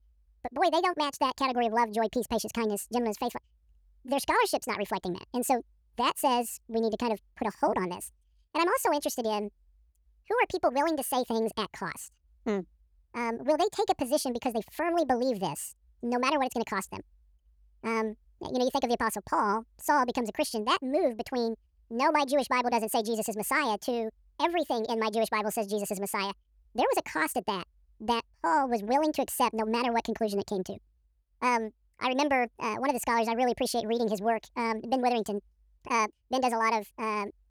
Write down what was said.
but boy, they don't match that category of love, joy, peace, patience, kindness, gentleness, faithfulness. Their scholarship's not reflecting that, and so. That says we need to kind of put a hold on this. And I'm also interested in who are people willing to say things at cost? Mm. Um, will they take a position because they firmly believe this, no matter what it's going to cost them? Um, you know, you think of the Apostle Paul, Saul becomes a Christian. That move between, no, my Jewish Bible doesn't say Jesus is Messiah, to Everything in my Jewish Bible says Jesus is Messiah. There was a cost at that, that Paul was willing to accept no matter what conclusion it came to. Um, I remember uh, one of the scholars, I really appreciate reading his work, um, Ben Witherington. Uh, ben does a lot of uh,